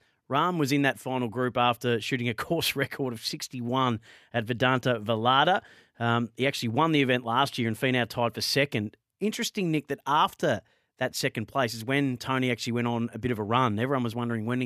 Rahm was in that final group after shooting a course record of 61 at Vedanta Vallada. Um, he actually won the event last year, and Finau tied for second. Interesting, Nick, that after. That second place is when Tony actually went on a bit of a run. Everyone was wondering when he